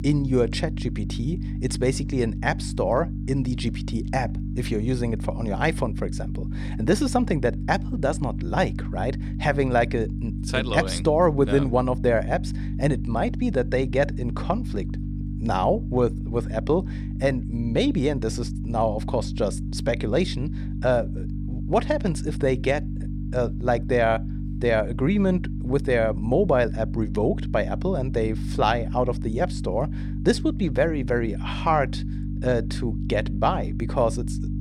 in your chat gpt it's basically an app store in the gpt app if you're using it for on your iphone for example and this is something that apple does not like right having like a an app store within yeah. one of their apps and it might be that they get in conflict now with with apple and maybe and this is now of course just speculation uh, what happens if they get uh, like their their agreement with their mobile app revoked by Apple, and they fly out of the app store, this would be very, very hard uh, to get by because it's,